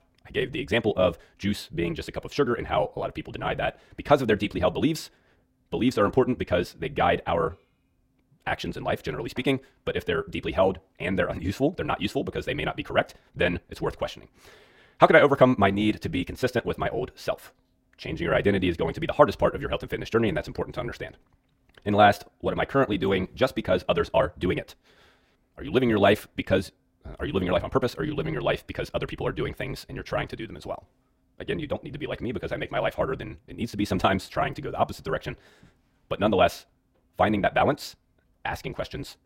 I gave the example of juice being just a cup of sugar and how a lot of people deny that because of their deeply held beliefs. Beliefs are important because they guide our actions in life generally speaking but if they're deeply held and they're unuseful, they're not useful because they may not be correct, then it's worth questioning. How can I overcome my need to be consistent with my old self? Changing your identity is going to be the hardest part of your health and fitness journey and that's important to understand. And last, what am I currently doing just because others are doing it? Are you living your life because uh, are you living your life on purpose? Or are you living your life because other people are doing things and you're trying to do them as well? Again, you don't need to be like me because I make my life harder than it needs to be sometimes, trying to go the opposite direction. But nonetheless, finding that balance, asking questions,